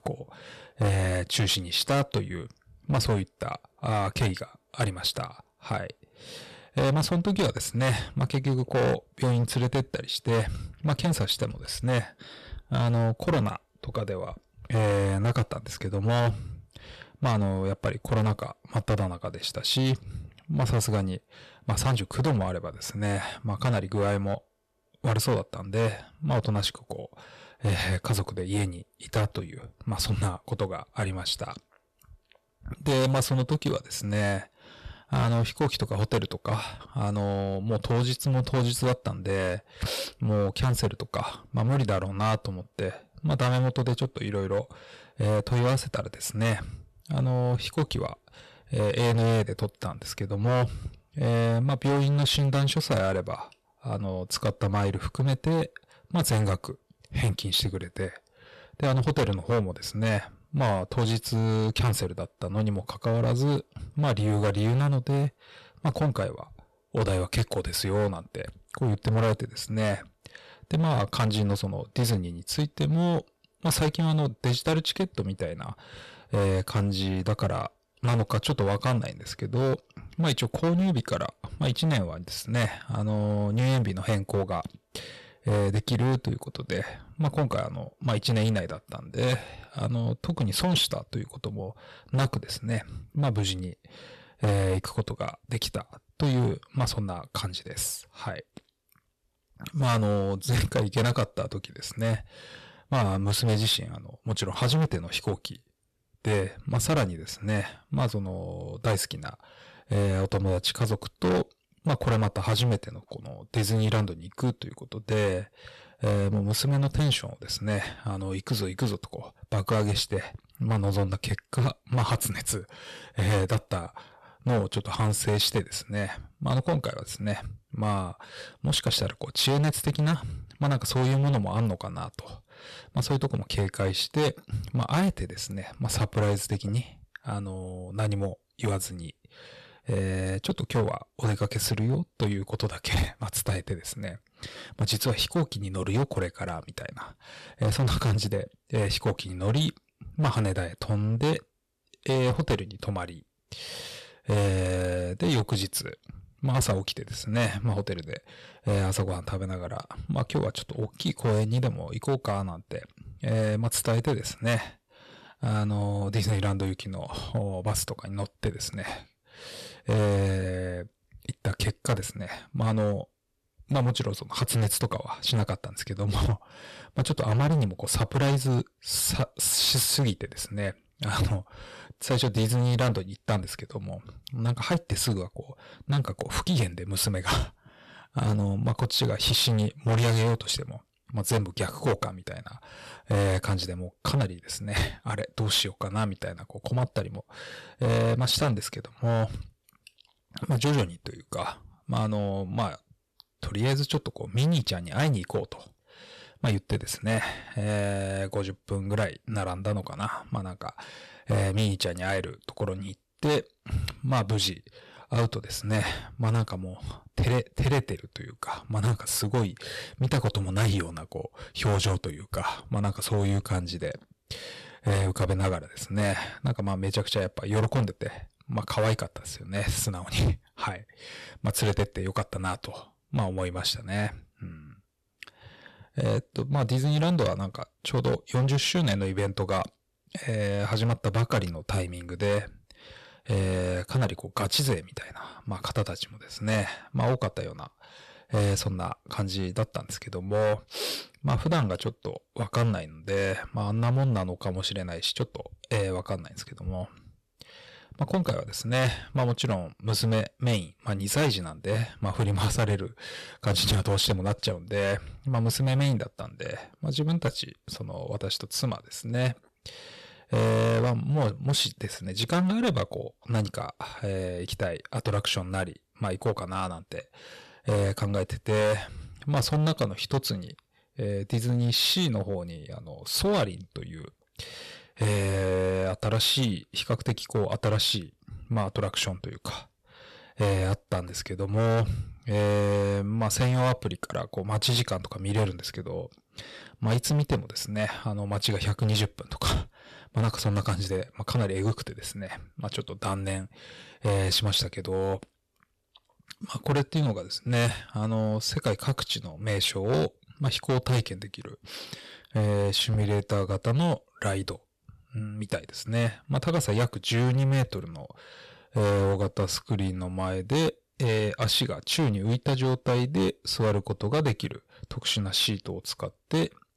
、こう、えー、中止にしたという、まあ、そういったあ経緯がありました。はい。えー、まあ、その時はですね、まあ、結局、こう、病院連れてったりして、まあ、検査してもですね、あの、コロナとかでは、えー、なかったんですけども、まあ、あの、やっぱりコロナ禍、真、ま、っ、あ、ただ中でしたし、まあ、さすがに、まあ、39度もあればですね、まあ、かなり具合も、悪そうだったんで、まあ、おとなしくこう、えー、家族で家にいたという、まあ、そんなことがありました。で、まあ、その時はですね、あの、飛行機とかホテルとか、あのー、もう当日も当日だったんで、もうキャンセルとか、まあ、無理だろうなと思って、まあ、ダメ元でちょっといろいろ問い合わせたらですね、あのー、飛行機は ANA、えー、で取ったんですけども、えー、まあ、病院の診断書さえあれば、あの使ったマイル含めてまあ全額返金してくれてであのホテルの方もですねまあ当日キャンセルだったのにもかかわらずまあ理由が理由なのでまあ今回はお代は結構ですよなんてこう言ってもらえてですねでまあ肝心の,そのディズニーについてもまあ最近はあのデジタルチケットみたいな感じだからなのかちょっとわかんないんですけど、まあ一応購入日から、まあ一年はですね、あの、入園日の変更ができるということで、まあ今回あの、まあ一年以内だったんで、あの、特に損したということもなくですね、まあ無事に行くことができたという、まあそんな感じです。はい。まああの、前回行けなかった時ですね、まあ娘自身、あの、もちろん初めての飛行機、さら、まあ、にですね、まあ、その大好きな、えー、お友達家族と、まあ、これまた初めての,このディズニーランドに行くということで、えー、もう娘のテンションをですねあの行くぞ行くぞとこう爆上げして望、まあ、んだ結果、まあ、発熱、えー、だったのをちょっと反省してですね、まあ、あの今回はですね、まあ、もしかしたらこう知恵熱的な,、まあ、なんかそういうものもあんのかなと。まあ、そういうとこも警戒して、あえてですね、サプライズ的にあの何も言わずに、ちょっと今日はお出かけするよということだけ まあ伝えてですね、実は飛行機に乗るよ、これから、みたいな。そんな感じでえ飛行機に乗り、羽田へ飛んで、ホテルに泊まり、で、翌日、まあ、朝起きてですね、ホテルで朝ごはん食べながら、今日はちょっと大きい公園にでも行こうかなんてえまあ伝えてですね、ディズニーランド行きのバスとかに乗ってですね、行った結果ですね、もちろんその発熱とかはしなかったんですけども 、ちょっとあまりにもこうサプライズさしすぎてですね、最初ディズニーランドに行ったんですけども、なんか入ってすぐはこう、なんかこう不機嫌で娘が、あの、ま、こっちが必死に盛り上げようとしても、全部逆効果みたいなえ感じでもうかなりですね、あれどうしようかなみたいなこう困ったりもえまあしたんですけども、ま、徐々にというか、まあ、あの、ま、とりあえずちょっとこうミニーちゃんに会いに行こうとまあ言ってですね、え、50分ぐらい並んだのかな、ま、なんか、えー、ミニーちゃんに会えるところに行って、まあ無事会うとですね、まあなんかもう照れ、照れてるというか、まあなんかすごい見たこともないようなこう表情というか、まあなんかそういう感じで、えー、浮かべながらですね、なんかまあめちゃくちゃやっぱ喜んでて、まあ可愛かったですよね、素直に。はい。まあ連れてってよかったなと、まあ思いましたね。うん。えー、っと、まあディズニーランドはなんかちょうど40周年のイベントがえー、始まったばかりのタイミングでかなりこうガチ勢みたいなまあ方たちもですねまあ多かったようなそんな感じだったんですけどもまあ普段がちょっと分かんないのでまあ,あんなもんなのかもしれないしちょっと分かんないんですけどもまあ今回はですねまあもちろん娘メインまあ2歳児なんでまあ振り回される感じにはどうしてもなっちゃうんでまあ娘メインだったんでまあ自分たちその私と妻ですねえー、まあも,うもしですね、時間があればこう何か行きたいアトラクションなり、行こうかななんてえ考えてて、その中の一つに、ディズニーシーの方にあのソアリンという新しい、比較的こう新しいまあアトラクションというかあったんですけども、専用アプリからこう待ち時間とか見れるんですけど、いつ見てもですね、待ちが120分とか 。まあなんかそんな感じで、まあ、かなりエグくてですね、まあちょっと断念、えー、しましたけど、まあこれっていうのがですね、あの世界各地の名所を、まあ、飛行体験できる、えー、シミュレーター型のライドみたいですね。まあ高さ約12メートルの、えー、大型スクリーンの前で、えー、足が宙に浮いた状態で座ることができる特殊なシートを使って